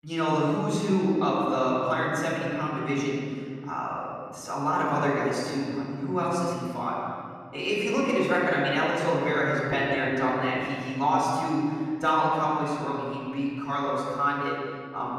you know, the who's who of the 170 pound division. Uh, a lot of other guys too. I mean, who else has he fought? If you look at his record, I mean, Alex Oliveira has been there, done that. He he lost to Donald Cowboy Cerrone. He beat Carlos Condit. Um,